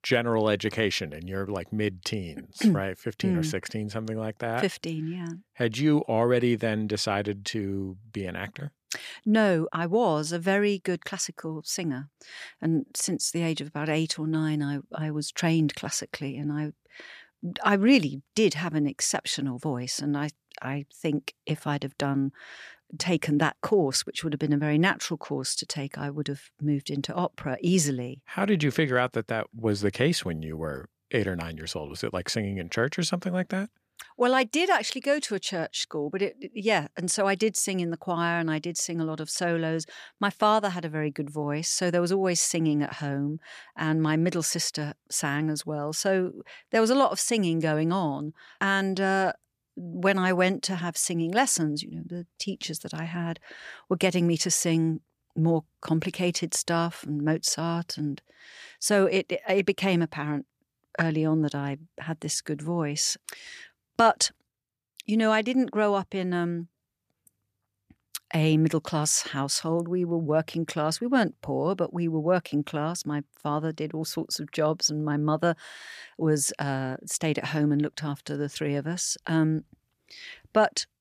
general education in your like mid-teens right 15 mm. or 16 something like that 15 yeah had you already then decided to be an actor. no i was a very good classical singer and since the age of about eight or nine i, I was trained classically and I, I really did have an exceptional voice and i. I think if I'd have done taken that course which would have been a very natural course to take I would have moved into opera easily. How did you figure out that that was the case when you were 8 or 9 years old? Was it like singing in church or something like that? Well, I did actually go to a church school, but it yeah, and so I did sing in the choir and I did sing a lot of solos. My father had a very good voice, so there was always singing at home and my middle sister sang as well. So there was a lot of singing going on and uh when I went to have singing lessons, you know, the teachers that I had were getting me to sing more complicated stuff and mozart and so it it became apparent early on that I had this good voice. But you know, I didn't grow up in um a middle class household. We were working class, we weren't poor, but we were working class. My father did all sorts of jobs, and my mother was uh, stayed at home and looked after the three of us um. But